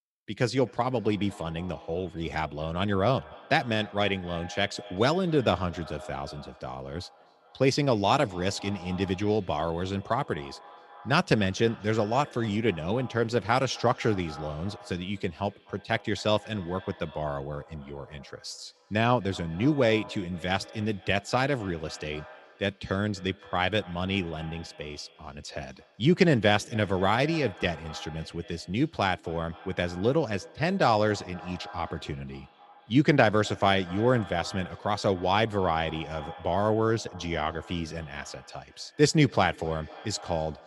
because you'll probably be funding the whole rehab loan on your own. That meant writing loan checks well into the hundreds of thousands of dollars, placing a lot of risk in individual borrowers and properties. Not to mention, there's a lot for you to know in terms of how to structure these loans so that you can help protect yourself and work with the borrower in your interests. Now, there's a new way to invest in the debt side of real estate that turns the private money lending space on its head. You can invest in a variety of debt instruments with this new platform with as little as $10 in each opportunity. You can diversify your investment across a wide variety of borrowers, geographies, and asset types. This new platform is called